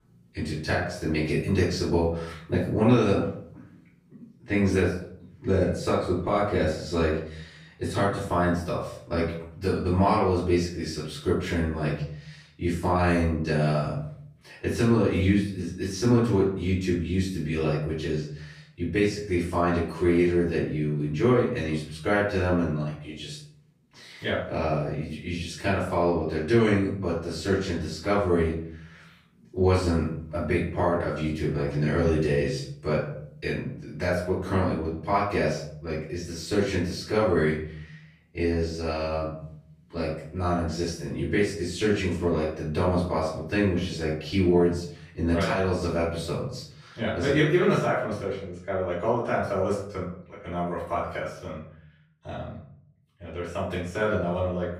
into text and make it indexable like one of the things that that sucks with podcasts is like it's hard to find stuff like the, the model is basically subscription like you find uh it's similar it's similar to what YouTube used to be like, which is you basically find a creator that you enjoy and you subscribe to them and like you just yeah uh you you just kind of follow what they're doing, but the search and discovery wasn't a big part of YouTube like in the early days, but and that's what currently with podcasts like is the search and discovery is uh like non existent. You're basically searching for like the dumbest possible thing, which is like keywords in the right. titles of episodes. Yeah. As but a, even aside from searching, discover like all the time. So I listen to like a number of podcasts and, um, you know, there's something said and I want to like